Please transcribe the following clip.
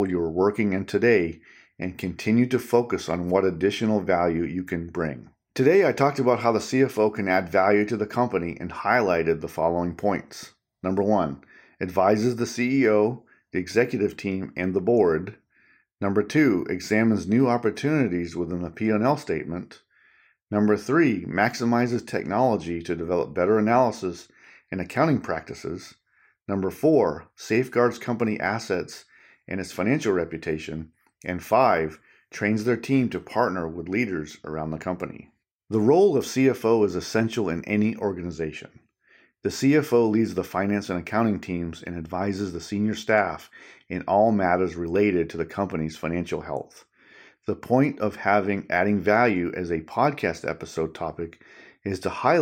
you are working in today and continue to focus on what additional value you can bring. Today I talked about how the CFO can add value to the company and highlighted the following points. Number 1, advises the CEO, the executive team and the board number two examines new opportunities within the p&l statement number three maximizes technology to develop better analysis and accounting practices number four safeguards company assets and its financial reputation and five trains their team to partner with leaders around the company. the role of cfo is essential in any organization. The CFO leads the finance and accounting teams and advises the senior staff in all matters related to the company's financial health. The point of having adding value as a podcast episode topic is to